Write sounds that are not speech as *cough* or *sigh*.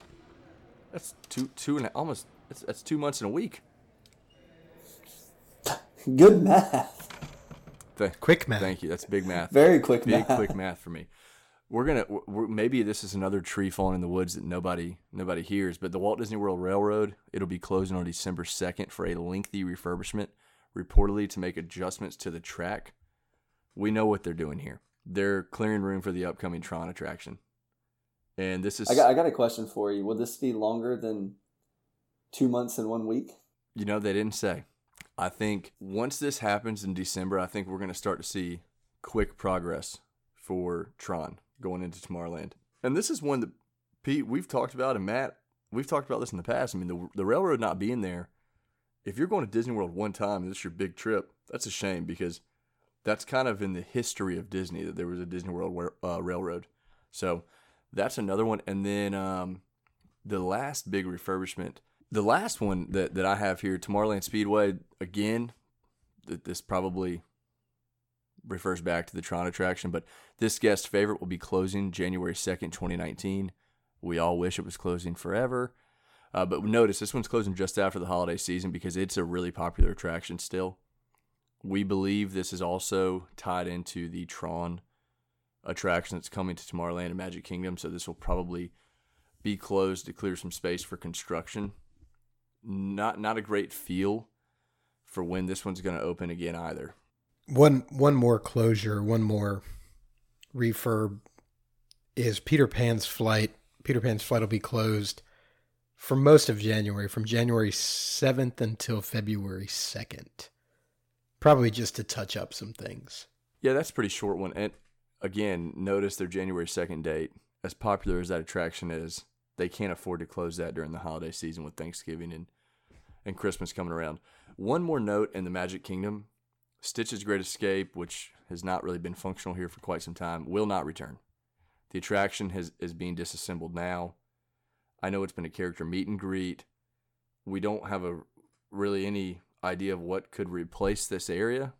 two two and a, almost that's that's two months in a week. *laughs* Good math. Quick math, thank you. That's big math. *laughs* Very quick, math. big quick math for me. We're gonna maybe this is another tree falling in the woods that nobody nobody hears. But the Walt Disney World Railroad it'll be closing on December second for a lengthy refurbishment, reportedly to make adjustments to the track. We know what they're doing here. They're clearing room for the upcoming Tron attraction. And this is. I I got a question for you. Will this be longer than two months and one week? You know they didn't say i think once this happens in december i think we're going to start to see quick progress for tron going into tomorrowland and this is one that Pete, we've talked about and matt we've talked about this in the past i mean the, the railroad not being there if you're going to disney world one time and this is your big trip that's a shame because that's kind of in the history of disney that there was a disney world where, uh, railroad so that's another one and then um, the last big refurbishment the last one that, that I have here, Tomorrowland Speedway, again, th- this probably refers back to the Tron attraction, but this guest favorite will be closing January 2nd, 2019. We all wish it was closing forever, uh, but notice this one's closing just after the holiday season because it's a really popular attraction still. We believe this is also tied into the Tron attraction that's coming to Tomorrowland and Magic Kingdom, so this will probably be closed to clear some space for construction not not a great feel for when this one's going to open again either. One one more closure, one more refurb is Peter Pan's flight. Peter Pan's flight will be closed for most of January, from January 7th until February 2nd. Probably just to touch up some things. Yeah, that's a pretty short one and again, notice their January 2nd date as popular as that attraction is. They can't afford to close that during the holiday season with Thanksgiving and, and Christmas coming around. One more note in the Magic Kingdom. Stitch's Great Escape, which has not really been functional here for quite some time, will not return. The attraction has, is being disassembled now. I know it's been a character meet and greet. We don't have a really any idea of what could replace this area.